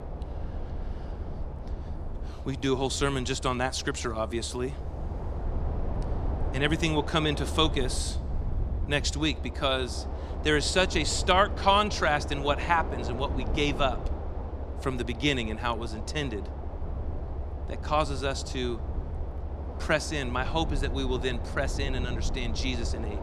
we do a whole sermon just on that scripture, obviously. And everything will come into focus next week because there is such a stark contrast in what happens and what we gave up from the beginning and how it was intended that causes us to press in. My hope is that we will then press in and understand Jesus in a